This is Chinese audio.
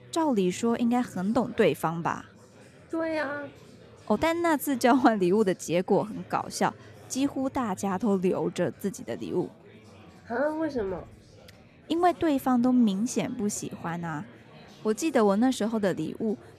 照理说应该很懂对方吧？对呀、啊。哦，但那次交换礼物的结果很搞笑。几乎大家都留着自己的礼物啊？为什么？因为对方都明显不喜欢啊！我记得我那时候的礼物